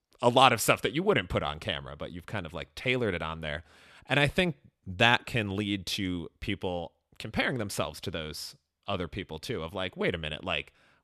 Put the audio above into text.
a lot of stuff that you wouldn't put on camera, but you've kind of like tailored it on there. And I think that can lead to people comparing themselves to those other people too, of like, wait a minute, like